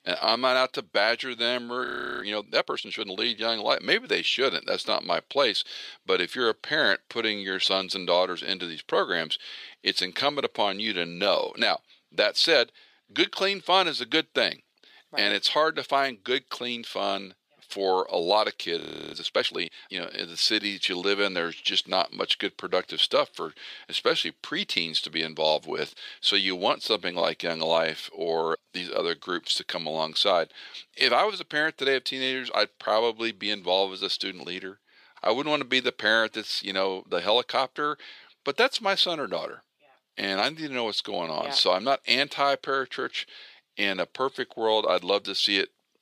and I'm not out to badger them or, you know, that person shouldn't lead young life. Maybe they shouldn't. That's not my place. But if you're a parent putting your sons and daughters into these programs, it's incumbent upon you to know. Now, that said, good, clean fun is a good thing. Right. And it's hard to find good, clean fun. For a lot of kids, especially you know in the city that you live in, there's just not much good productive stuff for, especially preteens to be involved with. So you want something like Young Life or these other groups to come alongside. If I was a parent today of teenagers, I'd probably be involved as a student leader. I wouldn't want to be the parent that's you know the helicopter, but that's my son or daughter, yeah. and I need to know what's going on. Yeah. So I'm not anti parachurch. In a perfect world, I'd love to see it